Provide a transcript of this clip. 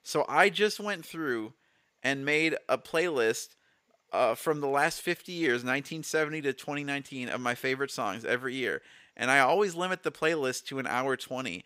So I just went through and made a playlist. Uh, from the last fifty years, 1970 to 2019, of my favorite songs every year, and I always limit the playlist to an hour twenty